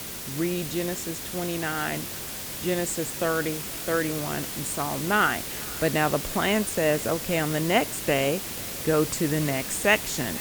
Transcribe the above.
read genesis 29 genesis 30 31 and psalm 9 but now the plan says okay on the next day Go to the next section,